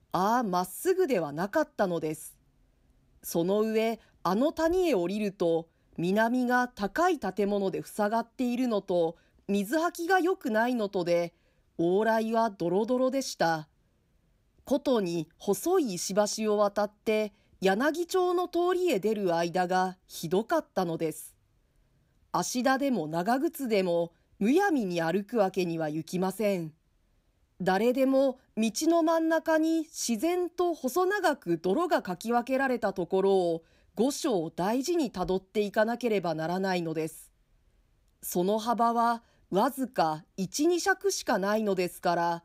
ああ、まっすぐではなかったのです。その上、あの谷へ降りると、南が高い建物で塞がっているのと、水はきが良くないのとで、往来はドロドロでしたことに細い石橋を渡って柳町の通りへ出る間がひどかったのです足立でも長靴でもむやみに歩くわけには行きません誰でも道の真ん中に自然と細長く泥がかき分けられたところを御所を大事にたどっていかなければならないのですその幅はわずか一二尺しかないのですから